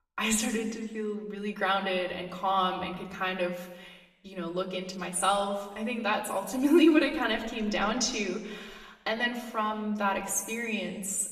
I started to feel really grounded and calm and could kind of, you know, look into myself. I think that's ultimately what it kind of came down to. And then from that experience,